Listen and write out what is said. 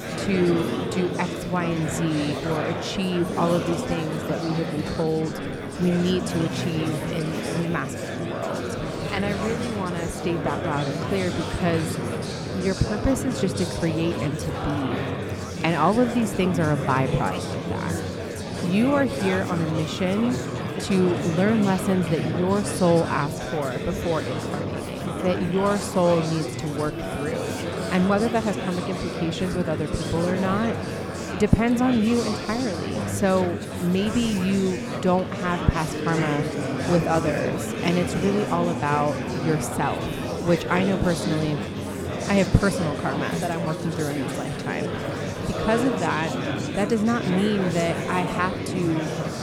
to do X, Y, and Z or achieve all of these things that we have been told we need to achieve in, in a masculine world. And I really want to state that loud and clear because your purpose is just to create and to be. And all of these things are a byproduct of that. You are here on a mission to learn lessons that your soul asked for before incarnating, that your soul needs to work through. And whether that has karmic implications with other people or not, it depends on you entirely. So maybe you don't have past karma with others, and it's really all about yourself, which I know personally, I have personal karma that I'm working through in this lifetime. Because of that, that does not mean that I have to